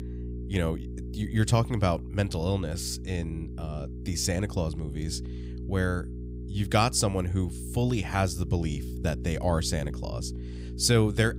You know, you're talking about mental illness in uh, these Santa Claus movies, where you've got someone who fully has the belief that they are Santa Claus. So they're